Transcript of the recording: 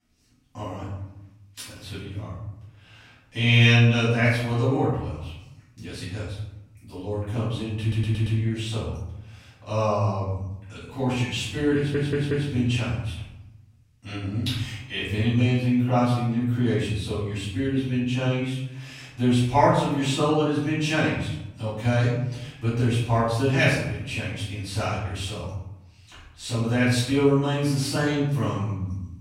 all right. That's who you are, and uh, that's where the Lord dwells. Yes, He does. The Lord comes into your soul. Uh, of course, your spirit has been changed. Mm-hmm. If any man's in Christ, he's a new creation. So your spirit has been changed. There's parts of your soul that has been changed, okay, but there's parts that hasn't been changed inside your soul. Some of that still remains the same from.